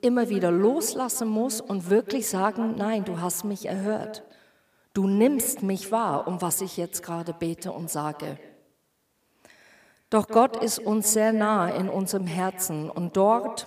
immer wieder loslassen musst und wirklich sagen: Nein, du hast mich erhört. Du nimmst mich wahr, um was ich jetzt gerade bete und sage. Doch Gott ist uns sehr nah in unserem Herzen und dort